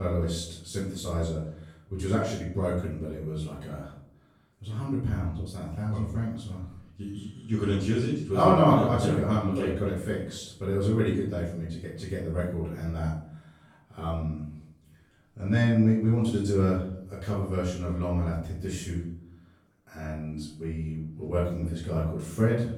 synthesizer which was actually broken but it was like a it was a hundred pounds what's that a thousand well, francs or y you couldn't use it it was oh no i, yeah, got, I took yeah. it home and okay. got, it, got it fixed but it was a really good day for me to get, to get the record and that um, and then we, we wanted to do a, a cover version of L'homme à la tête de chue And we were working with this guy called Fred,